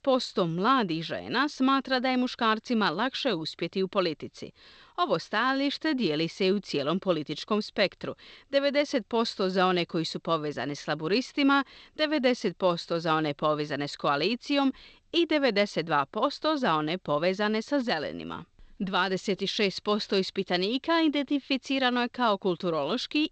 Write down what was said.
mladih žena smatra da je muškarcima lakše uspjeti u politici. Ovo stajalište dijeli se i u cijelom političkom spektru. 90% za one koji su povezani s laburistima, 90% za one povezane s koalicijom i 92% za one povezane sa zelenima. 26% ispitanika identificirano je kao kulturološki